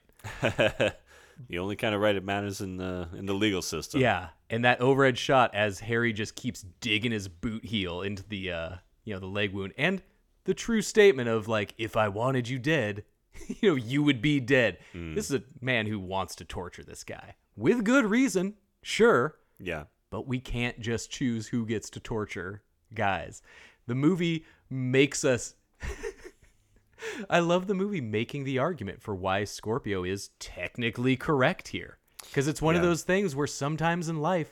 the only kind of right that matters in the in the legal system. Yeah. And that overhead shot as Harry just keeps digging his boot heel into the uh you know, the leg wound. And the true statement of like, if I wanted you dead, you know, you would be dead. Mm. This is a man who wants to torture this guy. With good reason, sure. Yeah. But we can't just choose who gets to torture guys. The movie makes us. I love the movie making the argument for why Scorpio is technically correct here. Because it's one yeah. of those things where sometimes in life,